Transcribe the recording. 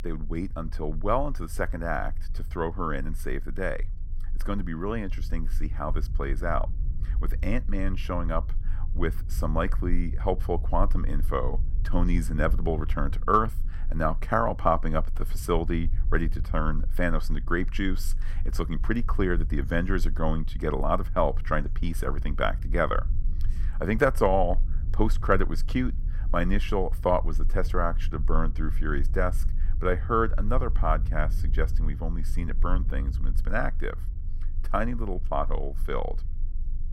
they would wait until well into the second act to throw her in and save the day. It's going to be really interesting to see how this plays out. With Ant Man showing up with some likely helpful quantum info, Tony's inevitable return to Earth, and now Carol popping up at the facility ready to turn Thanos into grape juice, it's looking pretty clear that the Avengers are going to get a lot of help trying to piece everything back together. I think that's all. Post credit was cute. My initial thought was the Tesseract should have burned through Fury's desk, but I heard another podcast suggesting we've only seen it burn things when it's been active tiny little plot hole filled